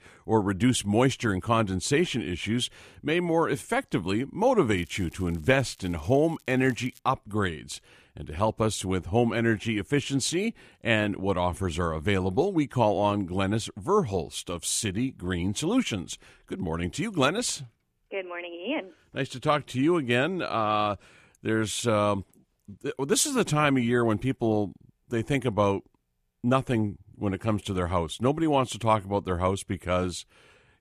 or reduce moisture and condensation issues may more effectively motivate you to invest in home energy upgrades. And to help us with home energy efficiency and what offers are available, we call on Glennis Verholst of City Green Solutions. Good morning to you, Glennis. Good morning, Ian. Nice to talk to you again. Uh There's uh, this is the time of year when people they think about nothing when it comes to their house nobody wants to talk about their house because